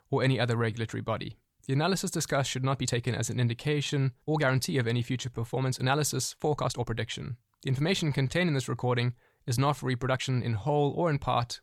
or any other regulatory body. The analysis discussed should not be taken as an indication or guarantee of any future performance, analysis, forecast, or prediction. The information contained in this recording. Is not for reproduction in whole or in part